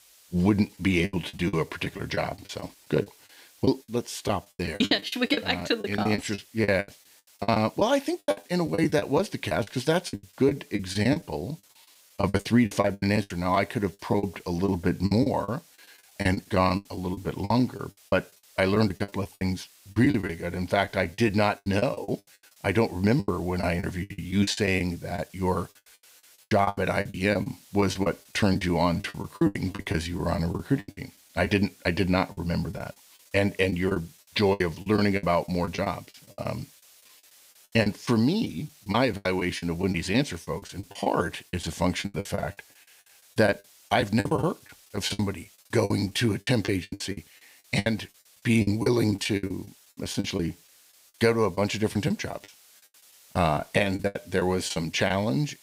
wouldn't be able to do a particular job so good well, let's stop there. Yeah, should we get back uh, to the cast? Interest- yes. Uh, well, I think that in a way that was the cast, because that's a good example of a three to five minute answer. Now I could have probed a little bit more and gone a little bit longer, but I learned a couple of things really, really good. In fact, I did not know. I don't remember when I interviewed you, you saying that your job at IBM was what turned you on to recruiting because you were on a recruiting team. I didn't I did not remember that. And, and your joy of learning about more jobs. Um, and for me, my evaluation of Wendy's answer, folks, in part is a function of the fact that I've never heard of somebody going to a temp agency and being willing to essentially go to a bunch of different temp jobs. Uh, and that there was some challenge